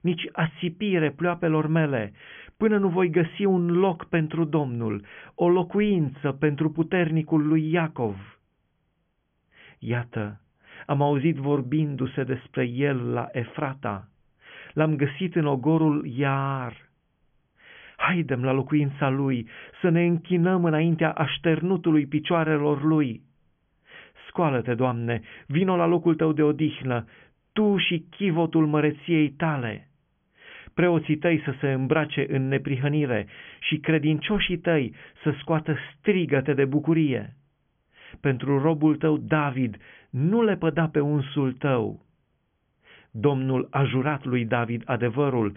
nici ațipire ploapelor mele, până nu voi găsi un loc pentru Domnul, o locuință pentru puternicul lui Iacov. Iată, am auzit vorbindu-se despre el la Efrata, l-am găsit în ogorul Iar, haidem la locuința lui, să ne închinăm înaintea așternutului picioarelor lui. Scoală-te, Doamne, vino la locul tău de odihnă, tu și chivotul măreției tale. Preoții tăi să se îmbrace în neprihănire și credincioșii tăi să scoată strigăte de bucurie. Pentru robul tău, David, nu le păda pe unsul tău. Domnul a jurat lui David adevărul